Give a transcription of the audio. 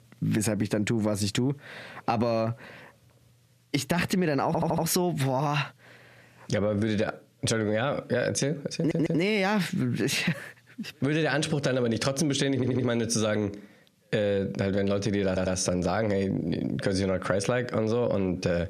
weshalb ich dann tu, was ich tu. Aber ich dachte mir dann auch so, boah. Ja, aber würde der. Entschuldigung, ja, ja erzähl, erzähl. Nee, ja. Ich, würde der Anspruch dann aber nicht trotzdem bestehen, ich meine, zu sagen. Äh, halt wenn Leute, dir das dann sagen, hey, quasi not Christ-like und so, und